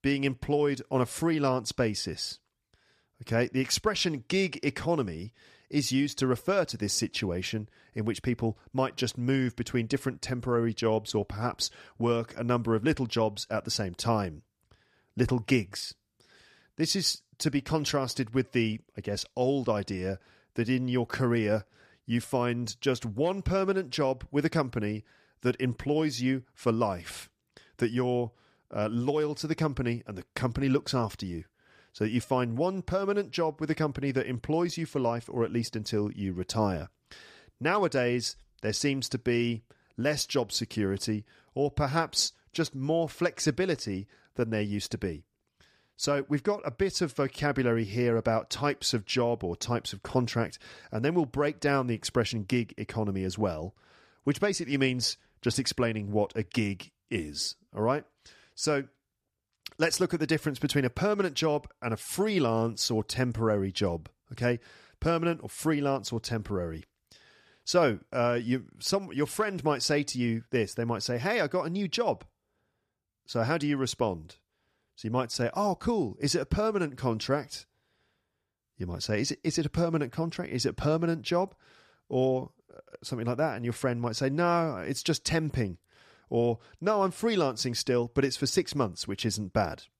being employed on a freelance basis. Okay, the expression gig economy is used to refer to this situation in which people might just move between different temporary jobs or perhaps work a number of little jobs at the same time, little gigs. This is to be contrasted with the, I guess, old idea that in your career you find just one permanent job with a company that employs you for life, that you're uh, loyal to the company and the company looks after you. so that you find one permanent job with a company that employs you for life or at least until you retire. nowadays there seems to be less job security or perhaps just more flexibility than there used to be. so we've got a bit of vocabulary here about types of job or types of contract and then we'll break down the expression gig economy as well, which basically means just explaining what a gig is. all right? So let's look at the difference between a permanent job and a freelance or temporary job. Okay, permanent or freelance or temporary. So, uh, you, some, your friend might say to you this they might say, Hey, I got a new job. So, how do you respond? So, you might say, Oh, cool. Is it a permanent contract? You might say, Is it, is it a permanent contract? Is it a permanent job? Or uh, something like that. And your friend might say, No, it's just temping. Or no, I'm freelancing still, but it's for six months, which isn't bad.